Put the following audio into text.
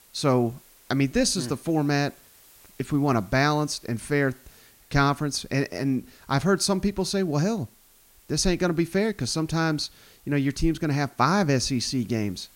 So, I mean, this hmm. is the format if we want a balanced and fair conference and and I've heard some people say, "Well, hell. This ain't going to be fair cuz sometimes, you know, your team's going to have five SEC games